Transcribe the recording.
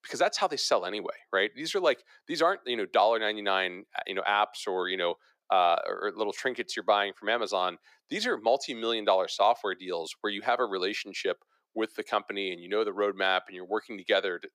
because that's how they sell anyway right these are like these aren't you know $1.99 you know, apps or you know uh, or little trinkets you're buying from amazon these are multi-million dollar software deals where you have a relationship with the company and you know the roadmap and you're working together to,